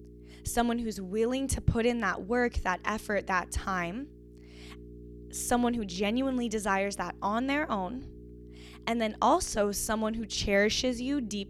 Someone who's willing to put in that work, that effort, that time. Someone who genuinely desires that on their own. And then also someone who cherishes you